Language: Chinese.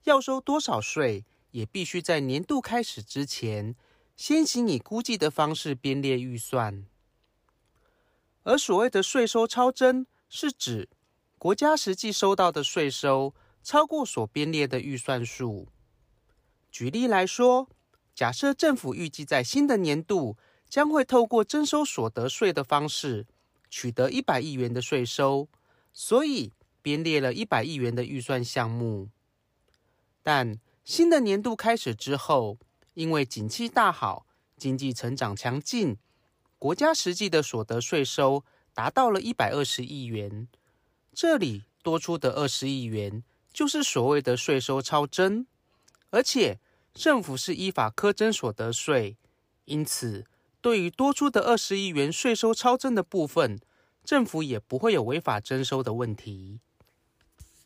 要收多少税？也必须在年度开始之前，先行以估计的方式编列预算。而所谓的税收超征，是指国家实际收到的税收超过所编列的预算数。举例来说，假设政府预计在新的年度将会透过征收所得税的方式取得一百亿元的税收，所以编列了一百亿元的预算项目，但。新的年度开始之后，因为景气大好，经济成长强劲，国家实际的所得税收达到了一百二十亿元。这里多出的二十亿元就是所谓的税收超增，而且政府是依法科征所得税，因此对于多出的二十亿元税收超增的部分，政府也不会有违法征收的问题。